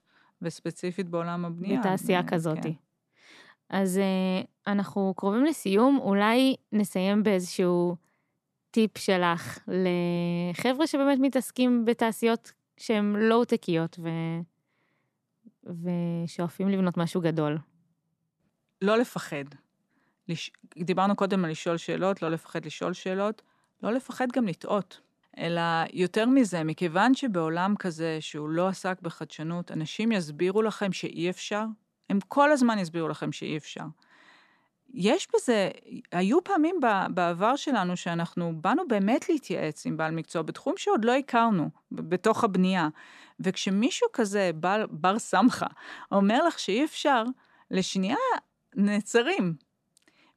וספציפית בעולם הבנייה. בתעשייה כזאת. כן. אז אנחנו קרובים לסיום, אולי נסיים באיזשהו טיפ שלך לחבר'ה שבאמת מתעסקים בתעשיות שהן לואו-טקיות ושואפים לבנות משהו גדול. לא לפחד. דיברנו קודם על לשאול שאלות, לא לפחד לשאול שאלות, לא לפחד גם לטעות. אלא יותר מזה, מכיוון שבעולם כזה שהוא לא עסק בחדשנות, אנשים יסבירו לכם שאי אפשר? הם כל הזמן יסבירו לכם שאי אפשר. יש בזה, היו פעמים בעבר שלנו שאנחנו באנו באמת להתייעץ עם בעל מקצוע בתחום שעוד לא הכרנו, בתוך הבנייה. וכשמישהו כזה, בר, בר סמכה, אומר לך שאי אפשר, לשנייה נעצרים.